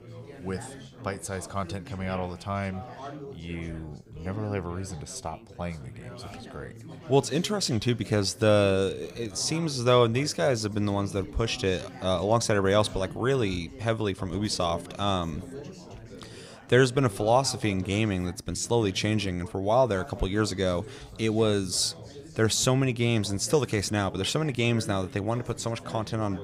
with bite-sized content coming out all the time you never really have a reason to stop playing the games which is great well it's interesting too because the it seems as though and these guys have been the ones that have pushed it uh, alongside everybody else but like really heavily from ubisoft um, there's been a philosophy in gaming that's been slowly changing and for a while there a couple of years ago it was there's so many games, and it's still the case now, but there's so many games now that they wanted to put so much content on a